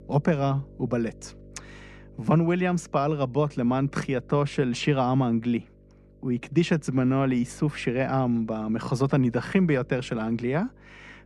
אופרה ובלט. וון וויליאמס פעל רבות למען תחייתו של שיר העם האנגלי. הוא הקדיש את זמנו לאיסוף שירי עם במחוזות הנידחים ביותר של האנגליה,